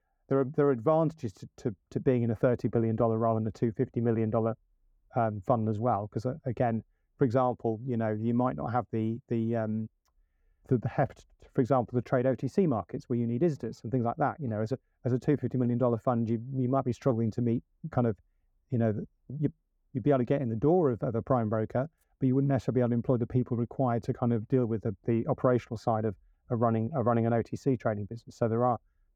there are advantages to, to to being in a thirty billion dollar rather than a two fifty million dollar um, fund as well. Because uh, again, for example, you know you might not have the the um, the heft, for example, the trade OTC markets where you need isitors and things like that. You know, as a, a two hundred fifty million dollar fund, you, you might be struggling to meet kind of, you know, the, you you'd be able to get in the door of, of a prime broker, but you wouldn't necessarily be able to employ the people required to kind of deal with the, the operational side of, of running of running an OTC trading business. So there are,